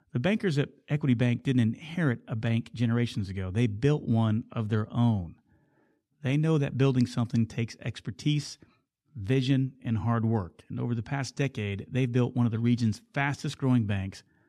The bankers at Equity Bank didn't inherit a bank generations ago, they built one of their own. They know that building something takes expertise, vision, and hard work. And over the past decade, they've built one of the region's fastest growing banks